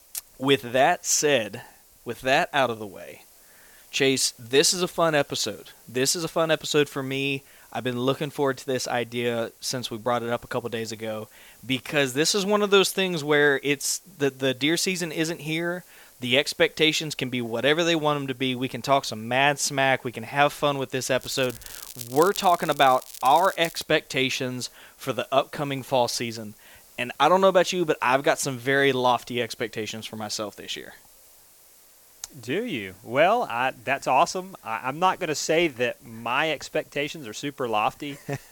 with that said, with that out of the way, Chase, this is a fun episode. This is a fun episode for me. I've been looking forward to this idea since we brought it up a couple of days ago because this is one of those things where it's the, the deer season isn't here. The expectations can be whatever they want them to be. We can talk some mad smack. We can have fun with this episode. We're talking about our expectations for the upcoming fall season. And I don't know about you, but I've got some very lofty expectations for myself this year. Do you? Well, I, that's awesome. I, I'm not going to say that my expectations are super lofty